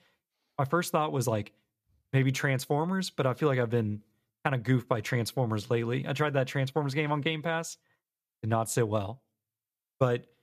My first thought was like maybe Transformers, but I feel like I've been kind of goofed by Transformers lately. I tried that Transformers game on Game Pass, did not sit well. But